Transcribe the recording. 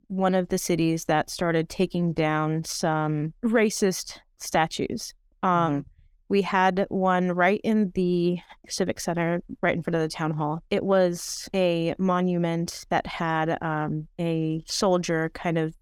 one of the cities that started taking down some racist statues. Um, we had one right in the civic center, right in front of the town hall. It was a monument that had um, a soldier kind of